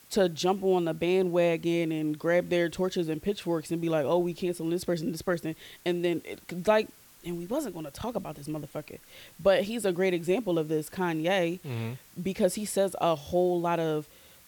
to jump on the bandwagon and grab their torches and pitchforks and be like, "Oh, we cancel this person, this person," and then it, like, and we wasn't gonna talk about this motherfucker, but he's a great example of this, Kanye, mm-hmm. because he says a whole lot of